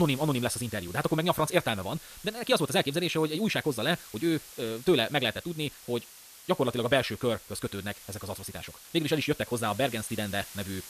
anonim lesz az interjú, de hát akkor meg mi a franc értelme van? De ki az volt az elképzelése, hogy egy újság hozza le, hogy ő tőle meg lehetett tudni, hogy gyakorlatilag a belső körhöz kötődnek ezek az atrocitások. Végül is el is jöttek hozzá a Bergen-Stidende nevű